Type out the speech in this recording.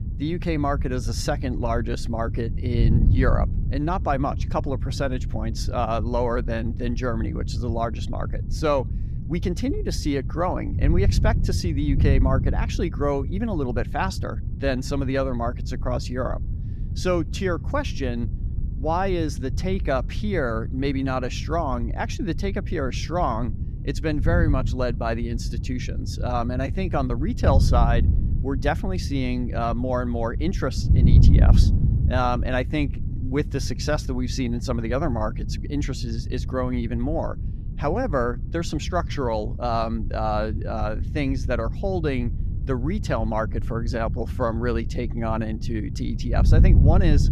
the uk market is the second largest market in europe, and not by much, a couple of percentage points uh, lower than than germany, which is the largest market. So- we continue to see it growing, and we expect to see the UK market actually grow even a little bit faster than some of the other markets across Europe. So, to your question, why is the take up here maybe not as strong? Actually, the take up here is strong. It's been very much led by the institutions. Um, and I think on the retail side, we're definitely seeing uh, more and more interest in ETFs. Um, and I think with the success that we've seen in some of the other markets, interest is, is growing even more. However, there's some structural um, uh, uh, things that are holding the retail market, for example, from really taking on into to ETFs. I think one is